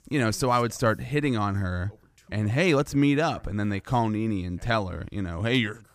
you know, so I would start hitting on her. And hey, let's meet up. And then they call Nene and tell her, you know, hey, your